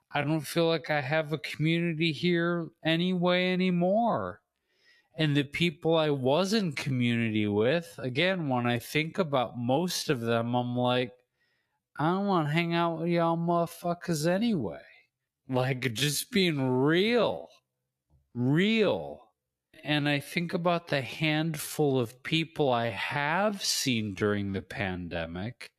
I don't feel like I have a community here anyway anymore. And the people I was in community with, again, when I think about most of them, I'm like, I don't want to hang out with y'all motherfuckers anyway. Like just being real, real. And I think about the handful of people I have seen during the pandemic,